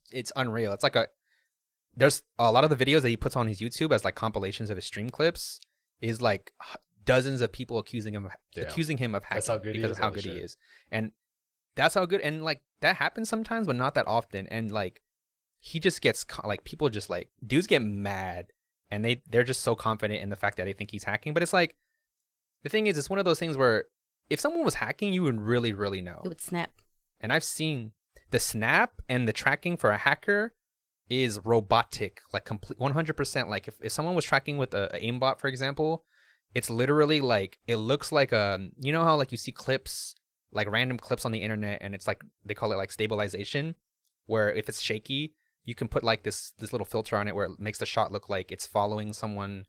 it's unreal it's like a there's a lot of the videos that he puts on his YouTube as like compilations of his stream clips. Is like dozens of people accusing him, of ha- yeah. accusing him of hacking that's good because of how oh, good shit. he is, and that's how good. And like that happens sometimes, but not that often. And like he just gets like people just like dudes get mad, and they they're just so confident in the fact that they think he's hacking. But it's like the thing is, it's one of those things where if someone was hacking, you would really really know. It would snap. And I've seen the snap and the tracking for a hacker is robotic like complete 100% like if, if someone was tracking with a, a aimbot for example it's literally like it looks like a you know how like you see clips like random clips on the internet and it's like they call it like stabilization where if it's shaky you can put like this this little filter on it where it makes the shot look like it's following someone